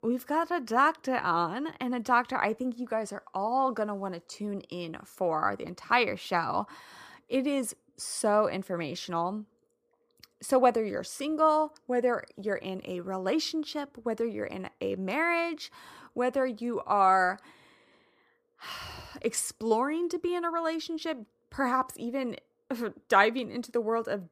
we've got a doctor on, and a doctor I think you guys are all going to want to tune in for the entire show. It is so informational. So, whether you're single, whether you're in a relationship, whether you're in a marriage, whether you are exploring to be in a relationship, perhaps even diving into the world of